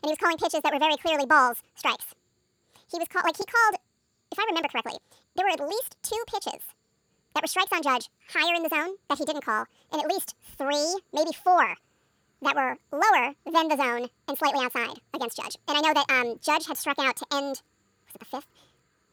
and he was calling pitches that were very clearly balls strikes. He was called like he called. If I remember correctly, there were at least two pitches that were strikes on Judge higher in the zone that he didn't call, and at least three, maybe four, that were lower than the zone and slightly outside against Judge. And I know that um, Judge had struck out to end, was it the fifth?